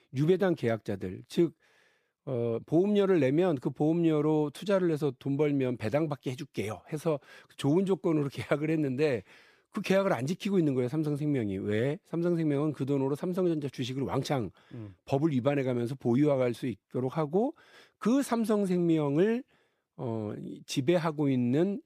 유배당 계약자들 즉 어, 보험료를 내면 그 보험료로 투자를 해서 돈 벌면 배당받게 해줄게요 해서 좋은 조건으로 계약을 했는데 그 계약을 안 지키고 있는 거예요 삼성생명이 왜 삼성생명은 그 돈으로 삼성전자 주식을 왕창 음. 법을 위반해가면서 보유화할 수 있도록 하고 그 삼성생명을 어 지배하고 있는